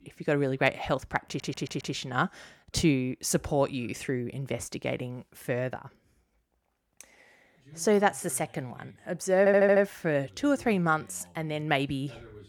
if you've got a really great health practitioner to support you through investigating further so that's the second one observe for 2 or 3 months and then maybe